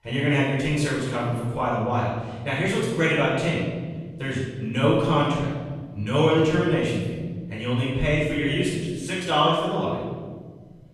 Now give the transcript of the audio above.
and you're going to have your Ting service covered for quite a while. Now, here's what's great about Ting there's no contract, no early termination fee, and you only pay for your usage. It's $6 for the line